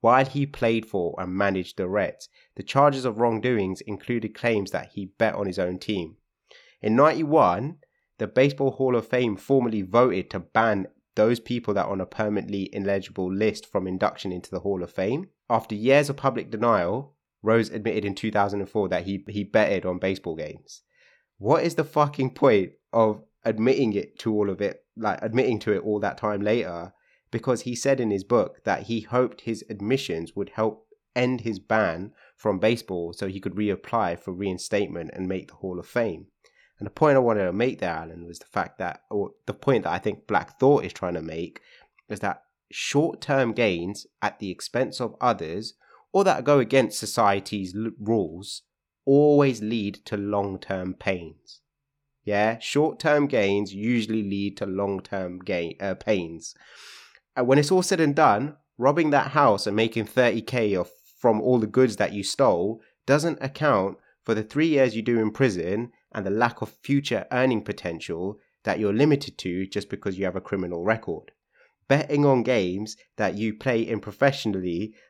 while he played for and managed the reds the charges of wrongdoings included claims that he bet on his own team in 91 the baseball hall of fame formally voted to ban those people that are on a permanently ineligible list from induction into the hall of fame after years of public denial rose admitted in 2004 that he he betted on baseball games what is the fucking point of admitting it to all of it like admitting to it all that time later because he said in his book that he hoped his admissions would help end his ban from baseball so he could reapply for reinstatement and make the Hall of Fame and the point I wanted to make there Alan was the fact that or the point that I think black thought is trying to make is that short-term gains at the expense of others or that go against society's rules always lead to long-term pains yeah short-term gains usually lead to long-term gain uh, pains and when it's all said and done, robbing that house and making 30k of, from all the goods that you stole doesn't account for the three years you do in prison and the lack of future earning potential that you're limited to just because you have a criminal record. betting on games that you play in professionally